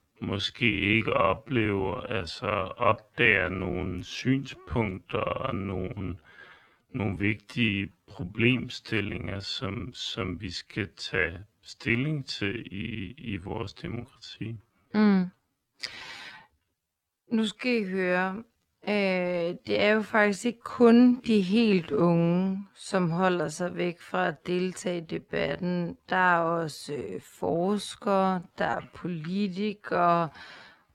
måske ikke oplever altså opdager nogle synspunkter og nogle nogle vigtige problemstillinger, som, som vi skal tage stilling til i, i vores demokrati. Mm. Nu skal I høre, øh, det er jo faktisk ikke kun de helt unge, som holder sig væk fra at deltage i debatten. Der er også øh, forskere, der er politikere,